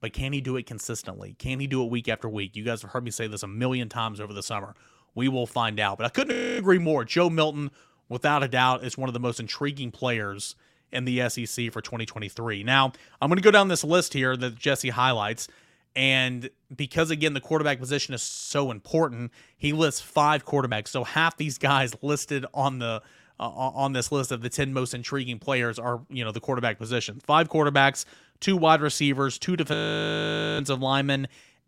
can he do it consistently can he do it week after week you guys have heard me say this a million times over the summer we will find out but i couldn't agree more joe milton without a doubt is one of the most intriguing players in the sec for 2023 now i'm going to go down this list here that jesse highlights and because again the quarterback position is so important he lists five quarterbacks so half these guys listed on the uh, on this list of the 10 most intriguing players are you know the quarterback position five quarterbacks two wide receivers two defensive linemen